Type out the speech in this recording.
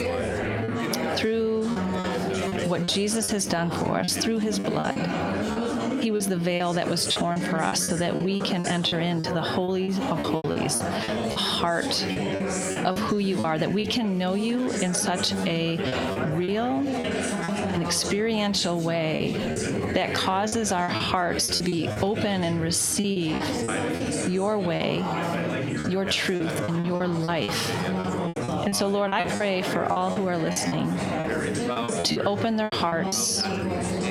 through what Jesus has done for us, through his blood. He was the veil that was torn for us so that we can enter into the Holy of Holies, the heart of who you are, that we can know you in such a real and experiential way that causes our hearts to be open and receive your way, your truth, and your life. And so, Lord, I pray for all who are listening to open their hearts